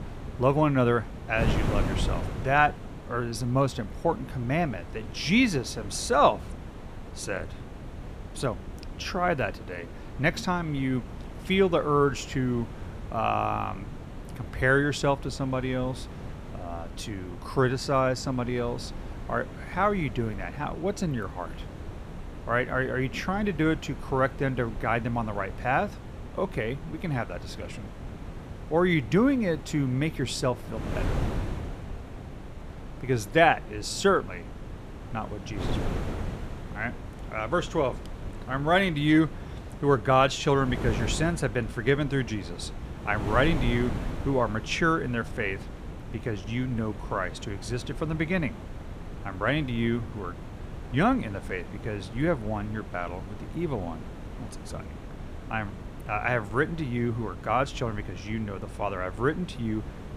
love one another as you love yourself. That is the most important commandment that Jesus himself said. So try that today. Next time you feel the urge to. Um, Compare yourself to somebody else, uh, to criticize somebody else. Are, how are you doing that? How, what's in your heart? All right. Are are you trying to do it to correct them to guide them on the right path? Okay, we can have that discussion. Or are you doing it to make yourself feel better? Because that is certainly not what Jesus would have done. All right. Uh, verse twelve. I'm writing to you. You are God's children because your sins have been forgiven through Jesus. I'm writing to you who are mature in their faith because you know Christ, who existed from the beginning. I'm writing to you who are young in the faith because you have won your battle with the evil one. That's exciting. I'm uh, I have written to you who are God's children because you know the Father. I've written to you